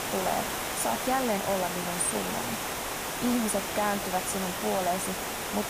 tulee, saat jälleen olla minun suunani. Ihmiset kääntyvät sinun puoleesi,